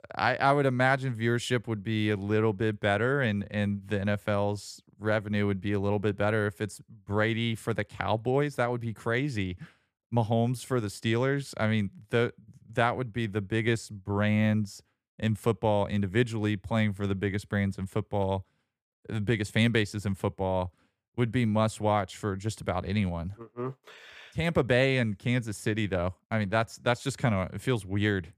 I, I would imagine viewership would be a little bit better, and, and the NFL's revenue would be a little bit better if it's Brady for the Cowboys. That would be crazy. Mahomes for the Steelers. I mean, the that would be the biggest brands in football individually playing for the biggest brands in football, the biggest fan bases in football would be must watch for just about anyone mm-hmm. tampa bay and kansas city though i mean that's that's just kind of it feels weird